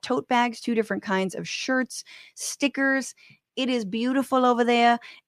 tote bags, two different kinds of shirts, stickers. It is beautiful over there.